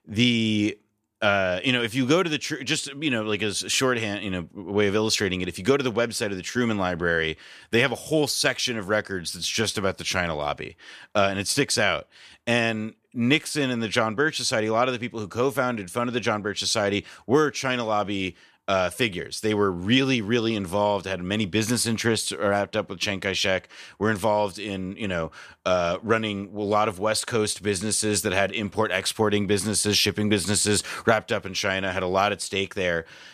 The, uh, you know, if you go to the tr- just, you know, like as a shorthand, you know, way of illustrating it, if you go to the website of the Truman Library, they have a whole section of records that's just about the China Lobby, uh, and it sticks out. And Nixon and the John Birch Society, a lot of the people who co-founded, funded the John Birch Society were China Lobby. Uh, figures, they were really, really involved. Had many business interests wrapped up with Chiang Kai Shek. Were involved in, you know, uh, running a lot of West Coast businesses that had import-exporting businesses, shipping businesses wrapped up in China. Had a lot at stake there.